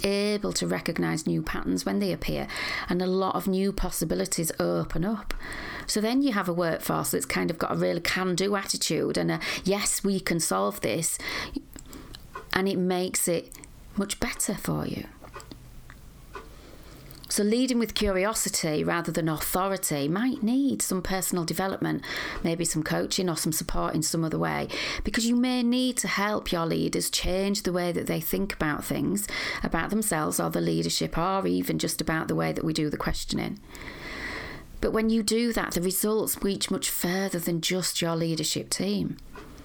able to recognize new patterns when they appear, and a lot of new possibilities open up. So then you have a workforce that's kind of got a real can do attitude and a yes, we can solve this, and it makes it much better for you. So, leading with curiosity rather than authority might need some personal development. Maybe some coaching or some support in some other way, because you may need to help your leaders change the way that they think about things, about themselves or the leadership, or even just about the way that we do the questioning. But when you do that, the results reach much further than just your leadership team.